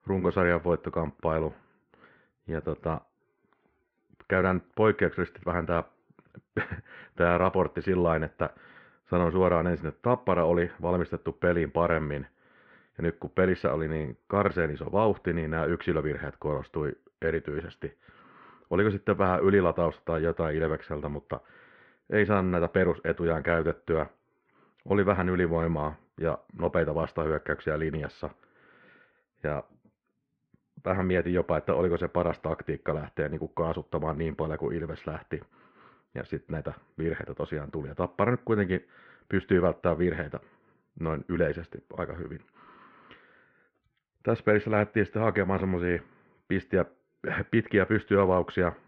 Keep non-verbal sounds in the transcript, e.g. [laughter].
runkosarjan voittokamppailu. Ja tota, käydään poikkeuksellisesti vähän tämä [hys] raportti sillä että sanon suoraan että ensin, että tappara oli valmistettu peliin paremmin. Ja nyt kun pelissä oli niin karseen iso vauhti, niin nämä yksilövirheet korostui erityisesti. Oliko sitten vähän ylilatausta tai jotain Ilvekseltä, mutta ei saanut näitä perusetujaan käytettyä. Oli vähän ylivoimaa ja nopeita vastahyökkäyksiä linjassa. Ja vähän mietin jopa, että oliko se paras taktiikka lähteä niin kuin kaasuttamaan niin paljon kuin Ilves lähti. Ja sitten näitä virheitä tosiaan tuli. Tappara nyt kuitenkin pystyy välttämään virheitä noin yleisesti aika hyvin. Tässä pelissä lähdettiin sitten hakemaan semmoisia pitkiä pystyavauksia,